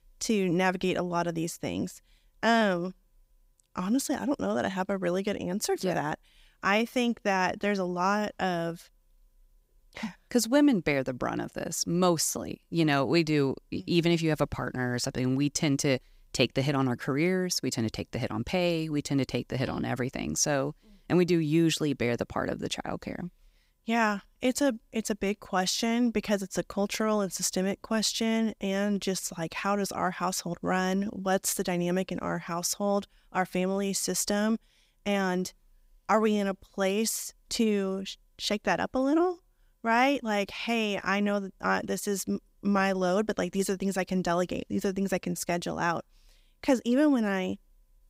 to navigate a lot of these things. Um, honestly, I don't know that I have a really good answer to yeah. that. I think that there's a lot of because women bear the brunt of this mostly. You know, we do even if you have a partner or something, we tend to take the hit on our careers, we tend to take the hit on pay, we tend to take the hit on everything. So, and we do usually bear the part of the childcare. Yeah, it's a it's a big question because it's a cultural and systemic question and just like how does our household run? What's the dynamic in our household? Our family system and are we in a place to sh- shake that up a little? right like hey i know that I, this is my load but like these are things i can delegate these are things i can schedule out cuz even when i